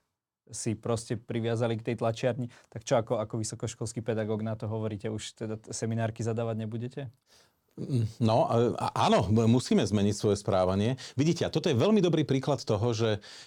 si proste priviazali k tej tlačiarni. Tak čo ako, ako vysokoškolský pedagóg na to hovoríte? Už teda seminárky zadávať nebudete? No, áno, musíme zmeniť svoje správanie. Vidíte, a toto je veľmi dobrý príklad toho, že